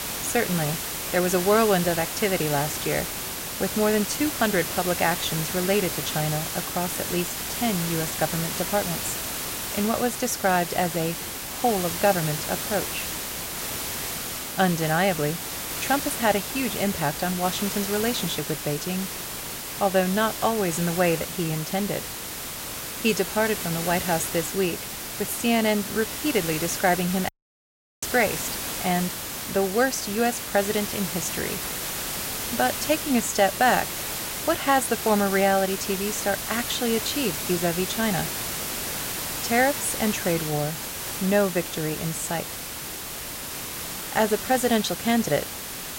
Certainly, there was a whirlwind of activity last year, with more than 200 public actions related to China across at least 10 U.S. government departments, in what was described as a whole of government approach. Undeniably, Trump has had a huge impact on Washington's relationship with Beijing, although not always in the way that he intended. He departed from the White House this week with CNN repeatedly describing him disgraced and the worst US president in history. But taking a step back, what has the former reality TV star actually achieved vis-a-vis China? Tariffs and trade war, no victory in sight. As a presidential candidate,